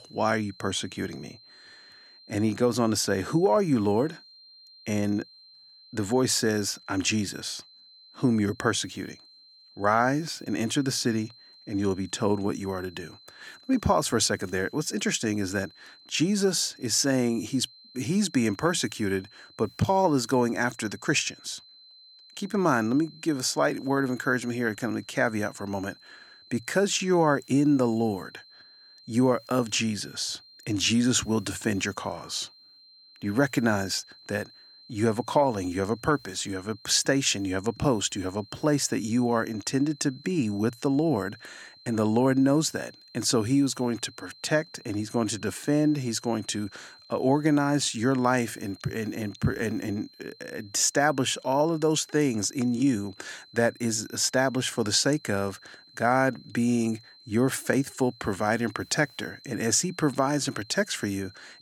why are you persecuting me? And he goes on to say, Who are you, Lord? And the voice says, I'm Jesus. Whom you are persecuting. Rise and enter the city, and you will be told what you are to do. Let me pause for a second there. What's interesting is that Jesus is saying he's he's being persecuted, but Paul is going after the Christians. Keep in mind, let me give a slight word of encouragement here, kind of caveat for a moment. Because you are in the Lord, you are of Jesus, and Jesus will defend your cause. You recognize that you have a calling you have a purpose you have a station you have a post you have a place that you are intended to be with the lord and the lord knows that and so he is going to protect and he's going to defend he's going to Organize your life and, and, and, and establish all of those things in you that is established for the sake of God being your faithful provider and protector. And as He provides and protects for you,